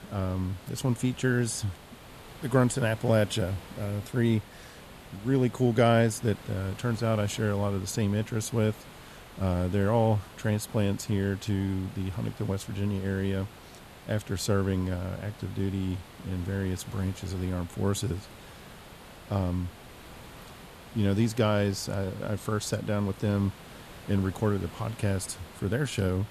this one features the Grunts in Appalachia, uh, three really cool guys that uh, turns out I share a lot of the same interests with. Uh, they're all transplants here to the Huntington, West Virginia area after serving uh, active duty in various branches of the armed forces. Um, you know, these guys, I, I first sat down with them and recorded a podcast for their show.